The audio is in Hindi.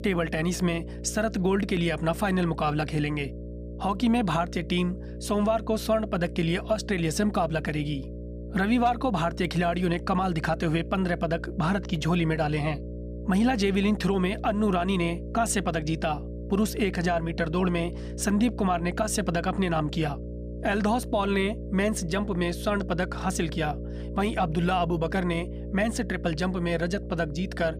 टेनिस में शरत गोल्ड के लिए अपना फाइनल मुकाबला खेलेंगे हॉकी में भारतीय टीम सोमवार को स्वर्ण पदक के लिए ऑस्ट्रेलिया से मुकाबला करेगी रविवार को भारतीय खिलाड़ियों ने कमाल दिखाते हुए पंद्रह पदक भारत की झोली में डाले हैं महिला जेविलिन थ्रो में अन्नू रानी ने कांसे पदक जीता पुरुष 1000 मीटर दौड़ में संदीप कुमार ने कांस्य पदक अपने नाम किया एल्धौस पॉल ने मेंस जंप में स्वर्ण पदक हासिल किया वहीं अब्दुल्ला अबू बकर ने मेंस ट्रिपल जंप में रजत पदक जीतकर